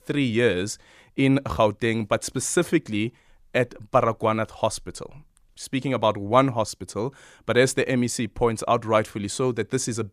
three years in Gauteng, but specifically at Baraguanath Hospital. Speaking about one hospital, but as the MEC points out rightfully so, that this is a